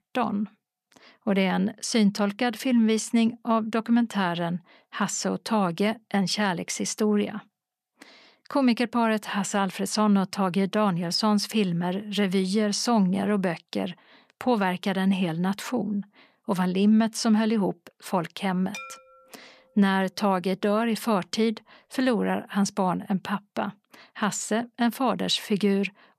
Och det är en syntolkad filmvisning av dokumentären Hasse och Tage, en kärlekshistoria. Komikerparet Hasse Alfredsson och Tage Danielssons filmer, revyer, sånger och böcker påverkade en hel nation och var limmet som höll ihop folkhemmet. När Tage dör i förtid förlorar hans barn en pappa, Hasse en fadersfigur